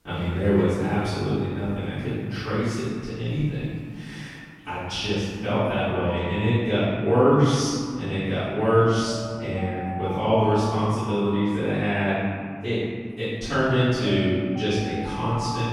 i mean there was absolutely nothing i couldn't trace it to anything i just felt that way and it got worse and it got worse and with all the responsibilities that i had it it turned into just a constant